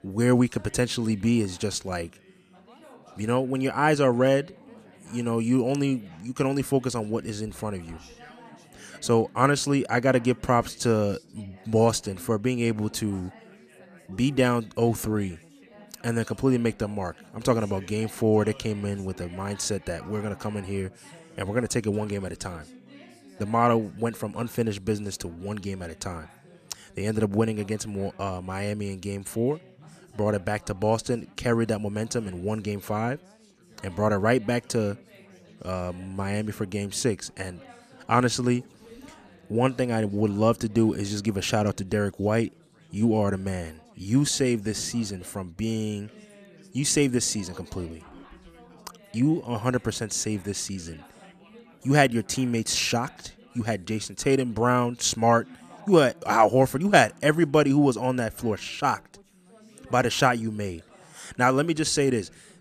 where we could potentially be is just like, you know, when your eyes are red. You know, you only you can only focus on what is in front of you. So honestly, I got to give props to Boston for being able to be down 0-3 and then completely make the mark. I'm talking about game four. They came in with a mindset that we're going to come in here and we're going to take it one game at a time. The model went from unfinished business to one game at a time. They ended up winning against uh, Miami in game four, brought it back to Boston, carried that momentum in one game five and brought it right back to uh, Miami for game six and. Honestly, one thing I would love to do is just give a shout out to Derek White. You are the man. You saved this season from being. You saved this season completely. You 100% saved this season. You had your teammates shocked. You had Jason Tatum, Brown, smart. You had Al Horford. You had everybody who was on that floor shocked by the shot you made. Now, let me just say this